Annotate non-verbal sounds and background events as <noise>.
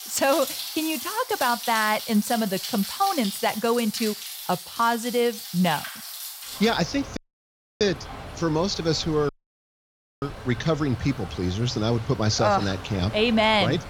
into a positive no? Yeah, I think that for most of us who are recovering people pleasers, and I would put myself oh, in that camp. Amen. Right? Amen. <laughs> I don't want to disappoint people. And so I had to figure out a way to be able to give them a positive no. And there was actually a book that I I read on this topic, and it was very helpful, but I modified it a little bit, but